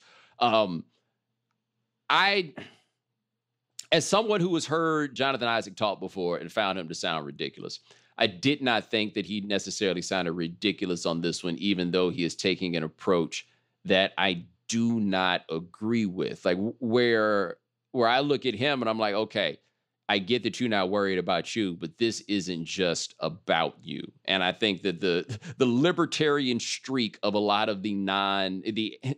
Um, I as someone who has heard Jonathan Isaac talk before and found him to sound ridiculous i did not think that he necessarily sounded ridiculous on this one even though he is taking an approach that i do not agree with like where where i look at him and i'm like okay i get that you're not worried about you but this isn't just about you and i think that the the libertarian streak of a lot of the non the